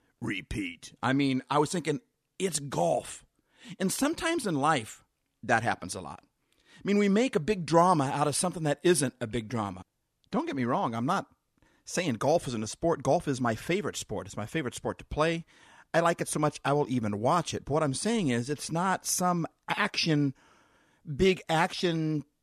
repeat i mean i was thinking it's golf and sometimes in life that happens a lot i mean we make a big drama out of something that isn't a big drama don't get me wrong i'm not saying golf isn't a sport golf is my favorite sport it's my favorite sport to play i like it so much i will even watch it but what i'm saying is it's not some action big action